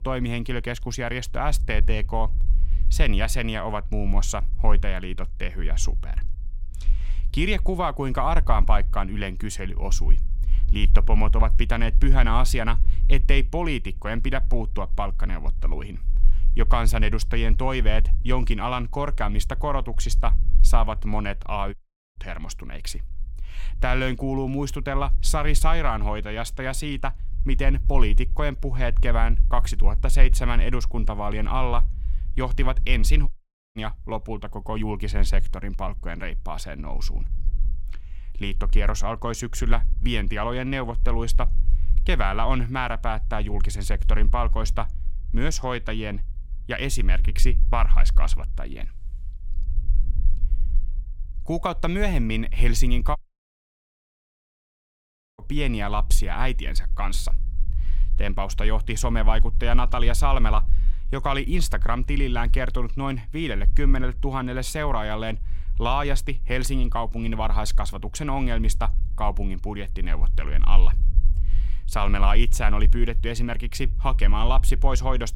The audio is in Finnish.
toimihenkilökeskusjärjestö STTK. Sen jäseniä ovat muun muassa Hoitajaliitot, Tehy ja Super. Kirje kuvaa, kuinka arkaan paikkaan Ylen kysely osui. Liittopomot ovat pitäneet pyhänä asiana, ettei poliitikkojen pidä puuttua palkkaneuvotteluihin. Jo kansanedustajien toiveet jonkin alan korkeammista korotuksista saavat monet AY-pamput hermostuneiksi. Tällöin kuuluu muistutella Sari Sairaanhoitajasta ja siitä, miten poliitikkojen puheet kevään 2007 eduskuntavaalien alla johtivat ensin hoitajien ja lopulta koko julkisen sektorin palkkojen reippaaseen nousuun. Liittokierros alkoi syksyllä vientialojen neuvotteluista. Keväällä on määrä päättää julkisen sektorin palkoista myös hoitajien ja esimerkiksi varhaiskasvattajien. Kuukautta myöhemmin Helsingin kaupunginvaltuuston joukko pieniä lapsia äitiensä kanssa. Tempausta johti somevaikuttaja Natalia Salmela, joka oli Instagram-tilillään kertonut noin 50 000 seuraajalleen laajasti Helsingin kaupungin varhaiskasvatuksen ongelmista kaupungin budjettineuvottelujen alla. Salmelaa itseään oli pyydetty esimerkiksi hakemaan lapsi pois